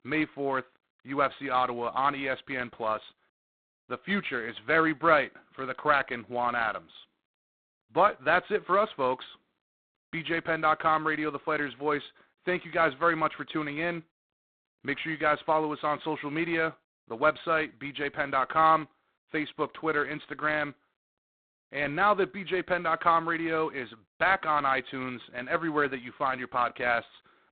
May Fourth, UFC Ottawa on ESPN Plus. The future is very bright for the Kraken, Juan Adams. But that's it for us, folks. BJPen.com Radio, the Fighter's Voice. Thank you guys very much for tuning in. Make sure you guys follow us on social media. The website, BJPen.com. Facebook, Twitter, Instagram. and now that bjpen.com radio is back on iTunes and everywhere that you find your podcasts,